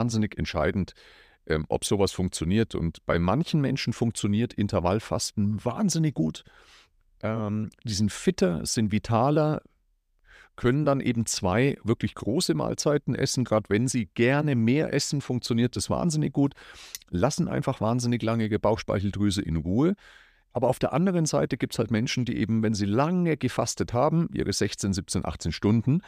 entscheidend, ähm, ob sowas funktioniert. Und bei manchen Menschen funktioniert Intervallfasten wahnsinnig gut. Ähm, die sind fitter, sind vitaler, können dann eben zwei wirklich große Mahlzeiten essen. Gerade wenn sie gerne mehr essen, funktioniert das wahnsinnig gut. Lassen einfach wahnsinnig lange Bauchspeicheldrüse in Ruhe. Aber auf der anderen Seite gibt es halt Menschen, die eben, wenn sie lange gefastet haben, ihre 16, 17, 18 Stunden,